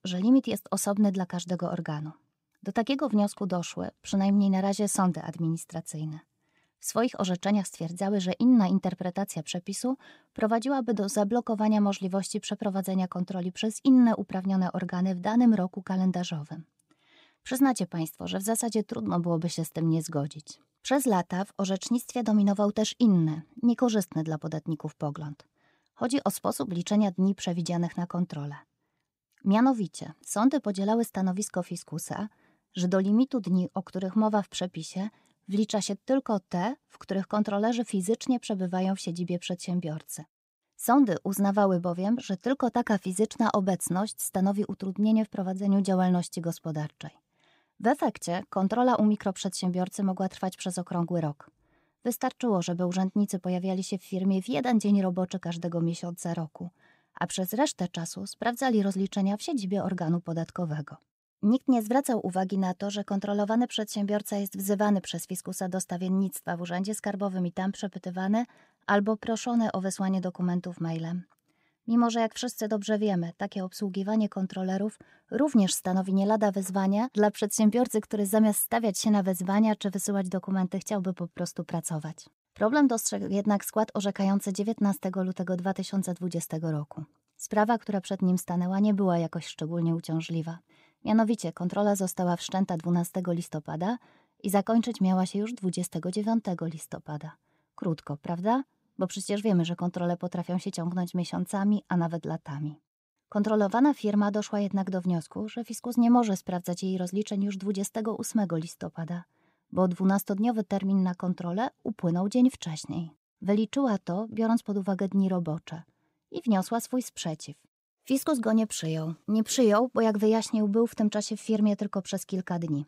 że limit jest osobny dla każdego organu. Do takiego wniosku doszły, przynajmniej na razie, sądy administracyjne. W swoich orzeczeniach stwierdzały, że inna interpretacja przepisu prowadziłaby do zablokowania możliwości przeprowadzenia kontroli przez inne uprawnione organy w danym roku kalendarzowym. Przyznacie Państwo, że w zasadzie trudno byłoby się z tym nie zgodzić. Przez lata w orzecznictwie dominował też inny, niekorzystny dla podatników pogląd. Chodzi o sposób liczenia dni przewidzianych na kontrolę. Mianowicie, sądy podzielały stanowisko fiskusa, że do limitu dni, o których mowa w przepisie, wlicza się tylko te, w których kontrolerzy fizycznie przebywają w siedzibie przedsiębiorcy. Sądy uznawały bowiem, że tylko taka fizyczna obecność stanowi utrudnienie w prowadzeniu działalności gospodarczej. W efekcie kontrola u mikroprzedsiębiorcy mogła trwać przez okrągły rok. Wystarczyło, żeby urzędnicy pojawiali się w firmie w jeden dzień roboczy każdego miesiąca roku, a przez resztę czasu sprawdzali rozliczenia w siedzibie organu podatkowego. Nikt nie zwracał uwagi na to, że kontrolowany przedsiębiorca jest wzywany przez fiskusa do stawiennictwa w urzędzie skarbowym i tam przepytywany albo proszony o wysłanie dokumentów mailem. Mimo że jak wszyscy dobrze wiemy, takie obsługiwanie kontrolerów również stanowi nie lada wyzwania dla przedsiębiorcy, który zamiast stawiać się na wezwania czy wysyłać dokumenty, chciałby po prostu pracować. Problem dostrzegł jednak skład orzekający 19 lutego 2020 roku. Sprawa, która przed nim stanęła, nie była jakoś szczególnie uciążliwa. Mianowicie kontrola została wszczęta 12 listopada i zakończyć miała się już 29 listopada. Krótko, prawda? Bo przecież wiemy, że kontrole potrafią się ciągnąć miesiącami, a nawet latami. Kontrolowana firma doszła jednak do wniosku, że Fiskus nie może sprawdzać jej rozliczeń już 28 listopada, bo 12-dniowy termin na kontrolę upłynął dzień wcześniej. Wyliczyła to, biorąc pod uwagę dni robocze, i wniosła swój sprzeciw, Fiskus go nie przyjął. Nie przyjął, bo jak wyjaśnił, był w tym czasie w firmie tylko przez kilka dni,